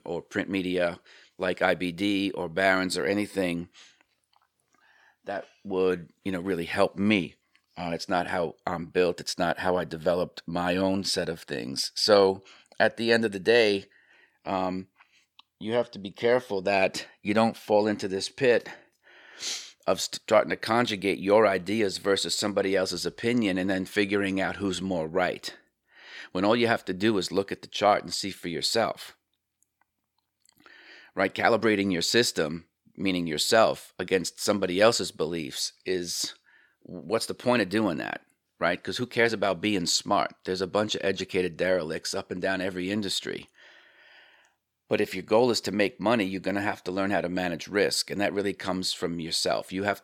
or print media like ibd or barron's or anything that would you know really help me uh, it's not how i'm built it's not how i developed my own set of things so at the end of the day um, you have to be careful that you don't fall into this pit of starting to conjugate your ideas versus somebody else's opinion and then figuring out who's more right when all you have to do is look at the chart and see for yourself right calibrating your system meaning yourself against somebody else's beliefs is what's the point of doing that right because who cares about being smart there's a bunch of educated derelicts up and down every industry but if your goal is to make money you're going to have to learn how to manage risk and that really comes from yourself you have